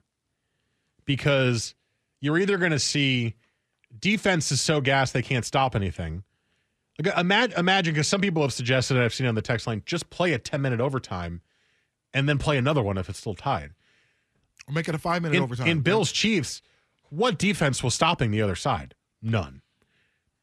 Because you're either going to see defense is so gassed they can't stop anything. Okay, imagine because some people have suggested and I've seen on the text line just play a 10 minute overtime, and then play another one if it's still tied. Or Make it a five minute in, overtime. In Bills yeah. Chiefs, what defense was stopping the other side? None.